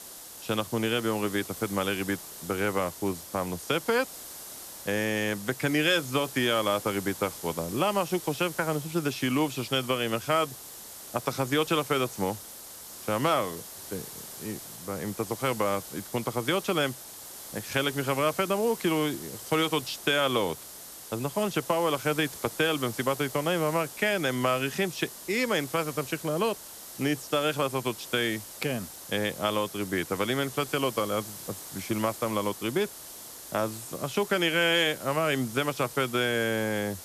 שאנחנו נראה ביום רביעי את הפד מעלה ריבית ברבע אחוז פעם נוספת. וכנראה זאת תהיה העלאת הריבית האחרונה. למה השוק חושב ככה? אני חושב שזה שילוב של שני דברים. אחד, התחזיות של הפד עצמו, שאמר, ש... אם אתה זוכר בעדכון תחזיות שלהם, חלק מחברי הפד אמרו, כאילו, יכול להיות עוד שתי העלאות. אז נכון שפאוול אחרי זה התפתל במסיבת העיתונאים ואמר, כן, הם מעריכים שאם האינפלציה תמשיך לעלות, נצטרך לעשות עוד שתי העלאות כן. ריבית. אבל אם האינפלציה לא תעלה, אז, אז בשביל מה סתם להעלות ריבית? אז השוק כנראה אמר, אם זה מה שהפד אה,